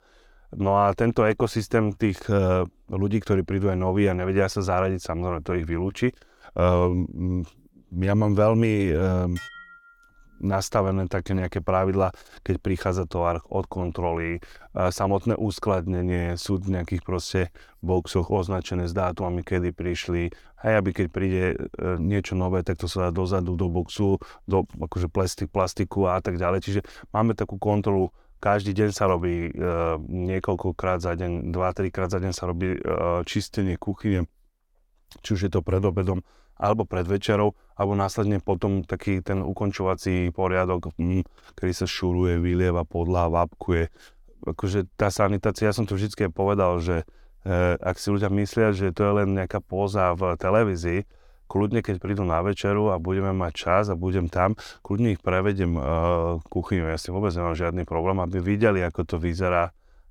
No a tento ekosystém tých e, ľudí, ktorí prídu aj noví a nevedia sa zaradiť, samozrejme, to ich vylúči. E, ja mám veľmi e, nastavené také nejaké pravidla, keď prichádza tovar od kontroly, e, samotné uskladnenie sú v nejakých proste boxoch označené s dátumami, kedy prišli, aj aby keď príde e, niečo nové, tak to sa dá dozadu, do boxu, do, akože plastic, plastiku a tak ďalej. Čiže máme takú kontrolu každý deň sa robí e, niekoľkokrát za deň, 2-3 krát za deň sa robí e, čistenie kuchyne, či už je to pred obedom alebo pred večerou, alebo následne potom taký ten ukončovací poriadok, mm, ktorý sa šúruje, vylieva podľa, vápkuje. Akože tá sanitácia, ja som to vždy povedal, že e, ak si ľudia myslia, že to je len nejaká poza v televízii, kľudne, keď prídu na večeru a budeme mať čas a budem tam, kľudne ich prevedem uh, kuchyňou. Ja si vôbec nemám žiadny problém, aby videli, ako to vyzerá,